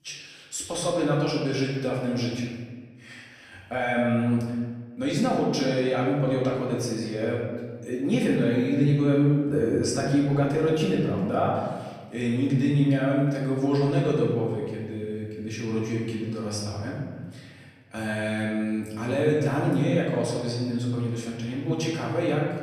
sposoby na to, żeby żyć dawnym życiem. No i znowu, czy ja bym podjął taką decyzję? Nie wiem, no ja nigdy nie byłem z takiej bogatej rodziny, prawda? Nigdy nie miałem tego włożonego do głowy, kiedy, kiedy się urodziłem, kiedy dorastałem. Um, ale dla mnie, jako osoby z innym zupełnie doświadczeniem, było ciekawe, jak